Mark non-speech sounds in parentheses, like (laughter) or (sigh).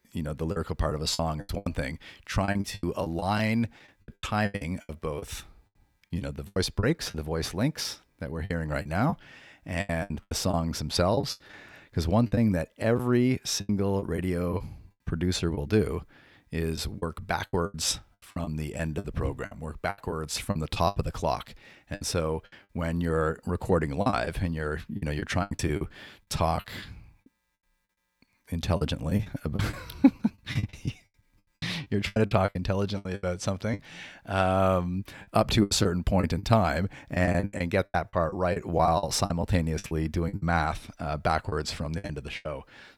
you know the lyrical part of a song is one thing. Trying to align the timing of both, you know, the voice breaks, or the voice links that we're hearing right now, and the songs themselves, because one thing that every single radio producer will do is work backwards from the end of the program work backwards from the top of the clock and so when you're recording live and you're you know you're trying to talk intelligently about (laughs) you're trying to talk intelligently about something um, up to a certain point in time and and get that part right while simultaneously doing the math uh, backwards from the end of the show